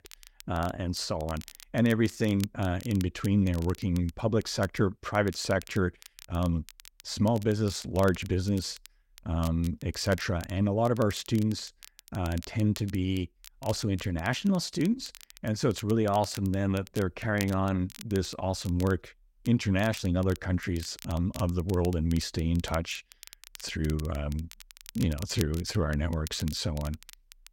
uh, and so on. And everything uh, in between there, working in public sector, private sector, um, small business, large business, um, et cetera. and a lot of our students uh, tend to be also international students, and so it's really awesome then that they're carrying on this awesome work internationally in other countries um, of the world, and we stay in touch through, um, you know, through through our networks and so on.